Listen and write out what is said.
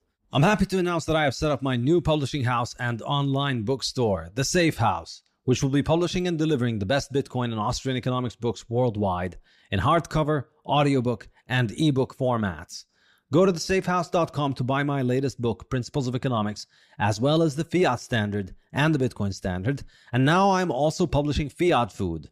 I'm happy to announce that I have set up my new publishing house and online bookstore, The Safe House, which will be publishing and delivering the best Bitcoin and Austrian economics books worldwide in hardcover, audiobook, and ebook formats. Go to the safehouse.com to buy my latest book, Principles of Economics, as well as the fiat standard and the Bitcoin standard. And now I'm also publishing Fiat Food,